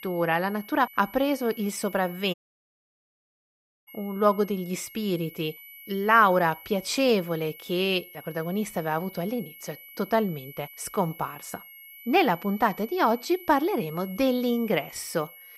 la natura ha preso il sopravvento, un luogo degli spiriti, l'aura piacevole che la protagonista aveva avuto all'inizio è totalmente scomparsa. Nella puntata di oggi parleremo dell'ingresso,